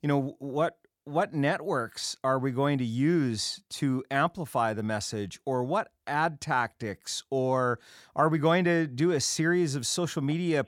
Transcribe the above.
you know, what. What networks are we going to use to amplify the message, or what ad tactics, or are we going to do a series of social media